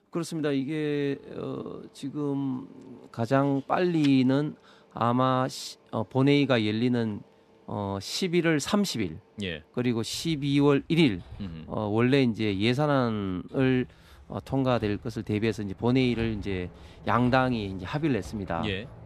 그렇습니다. 이게 어, 지금 가장 빨리는 아마 시, 어, 본회의가 열리는 어, 11월 30일. 예. 그리고 12월 1일. 어, 원래 이제 예산안을 어~ 통과될 것을 대비해서 이제 본회의를 이제 양당이 이제 합의를 했습니다 예.